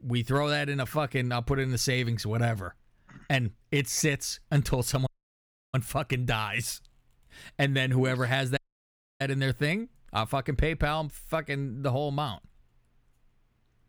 we throw that in a fucking. I'll put it in the savings, whatever, and it sits until someone fucking dies, and then whoever has that in their thing, I fucking PayPal them fucking the whole amount.